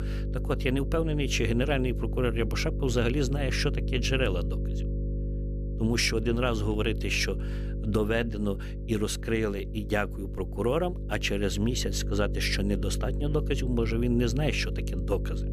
Так от, я не впевнений, чи Генеральний прокурор Ябошепка взагалі знає, що таке джерела доказів. Тому що один раз говорити, що доведено, і розкрили, і дякую прокурорам, а через місяць сказати, що недостатньо доказів, може він не знає, що таке докази.